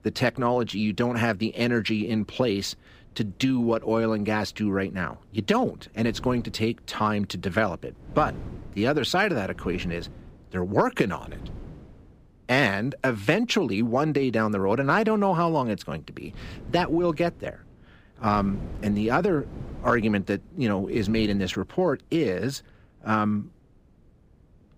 the technology. You don't have the energy in place to do what oil and gas do right now. You don't. And it's going to take time to develop it. But the other side of that equation is they're working on it and eventually one day down the road and i don't know how long it's going to be that will get there um, and the other argument that you know is made in this report is um,